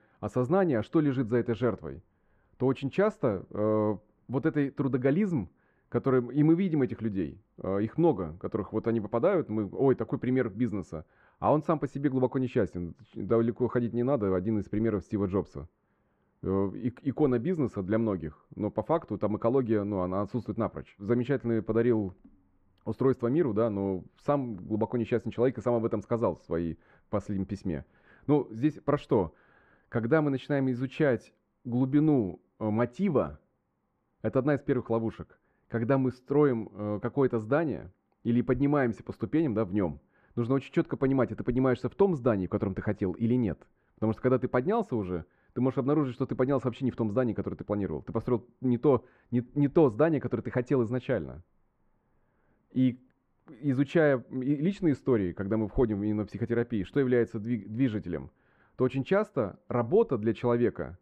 осознания, что лежит за этой жертвой, то очень часто э, вот этот трудоголизм, который. И мы видим этих людей э, их много, которых вот они попадают. Мы: ой, такой пример бизнеса. А он сам по себе глубоко несчастен. Далеко ходить не надо. Один из примеров Стива Джобса. И- икона бизнеса для многих, но по факту там экология, ну, она отсутствует напрочь. Замечательный подарил устройство миру, да, но сам глубоко несчастный человек и сам об этом сказал в своей последнем письме. Ну, здесь про что? Когда мы начинаем изучать глубину мотива, это одна из первых ловушек. Когда мы строим какое-то здание или поднимаемся по ступеням, да, в нем, нужно очень четко понимать, а ты поднимаешься в том здании, в котором ты хотел или нет. Потому что, когда ты поднялся уже, ты можешь обнаружить, что ты поднялся вообще не в том здании, которое ты планировал. Ты построил не то, не, не то здание, которое ты хотел изначально. И изучая личные истории, когда мы входим именно в психотерапию, что является двиг- движителем, то очень часто работа для человека,